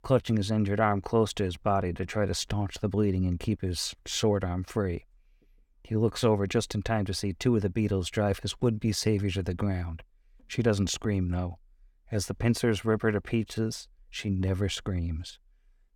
clutching his injured arm close to his body to try to staunch the bleeding and keep his sword arm free. He looks over just in time to see two of the beetles drive his would be savior to the ground. She doesn't scream, though. No. As the pincers rip her to pieces, she never screams.